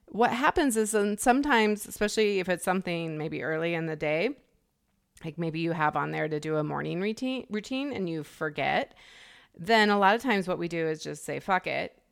what happens is, and sometimes, especially if it's something maybe early in the day, like maybe you have on there to do a morning routine and you forget, then a lot of times what we do is just say fuck it